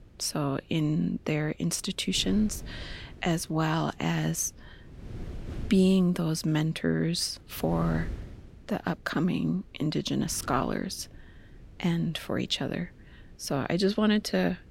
so in their institutions, as well as being those mentors for. The upcoming Indigenous scholars and for each other. So, I just wanted to,